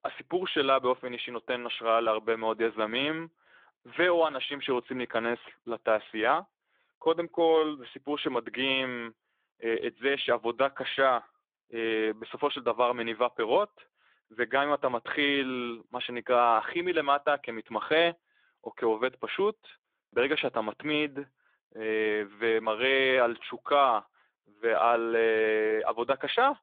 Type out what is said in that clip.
שלה באופן אישי נותן השראה להרבה מאוד יזמים ואו אנשים שרוצים להיכנס לתעשייה. קודם כל זה סיפור שמדגים אה, את זה שעבודה קשה אה, בסופו של דבר מניבה פירות וגם אם אתה מתחיל מה שנקרא הכי מלמטה כמתמחה או כעובד פשוט ברגע שאתה מתמיד. ומראה על תשוקה ועל עבודה קשה